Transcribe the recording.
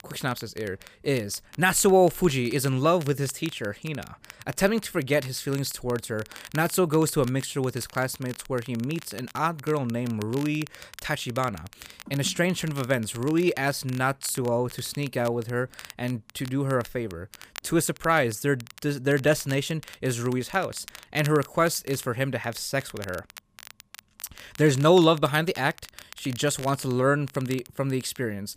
quick synopsis here is Natsuo Fuji is in love with his teacher Hina. Attempting to forget his feelings towards her, Natsuo goes to a mixture with his classmates where he meets an odd girl named Rui Tachibana. In a strange turn of events, Rui asks Natsuo to sneak out with her and to do her a favor. To a surprise, their their destination is Rui's house, and her request is for him to have sex with her. There's no love behind the act. She just wants to learn from the from the experience.